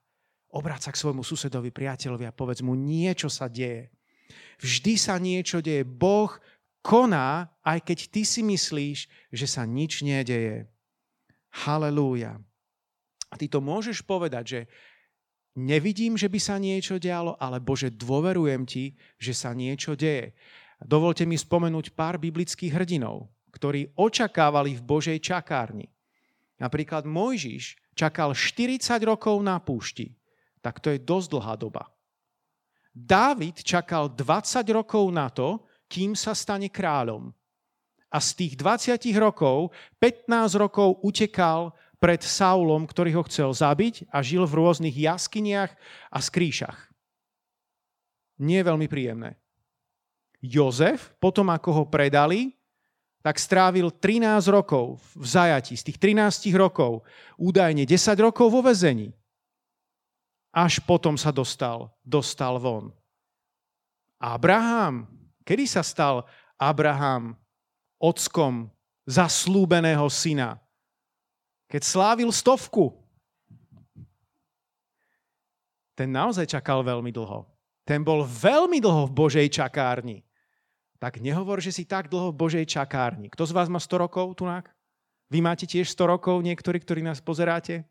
obráť sa k svojmu susedovi, priateľovi a povedz mu, niečo sa deje. Vždy sa niečo deje. Boh koná, aj keď ty si myslíš, že sa nič nedeje. Halelúja. A ty to môžeš povedať, že nevidím, že by sa niečo dialo, ale Bože, dôverujem ti, že sa niečo deje. Dovolte mi spomenúť pár biblických hrdinov, ktorí očakávali v Božej čakárni. Napríklad Mojžiš čakal 40 rokov na púšti, tak to je dosť dlhá doba. Dávid čakal 20 rokov na to, kým sa stane kráľom. A z tých 20 rokov, 15 rokov utekal pred Saulom, ktorý ho chcel zabiť a žil v rôznych jaskyniach a skrýšach. Nie je veľmi príjemné. Jozef, potom ako ho predali, tak strávil 13 rokov v zajati. Z tých 13 rokov údajne 10 rokov vo vezení až potom sa dostal, dostal von. Abraham, kedy sa stal Abraham ockom zaslúbeného syna? Keď slávil stovku. Ten naozaj čakal veľmi dlho. Ten bol veľmi dlho v Božej čakárni. Tak nehovor, že si tak dlho v Božej čakárni. Kto z vás má 100 rokov tunák? Vy máte tiež 100 rokov niektorí, ktorí nás pozeráte?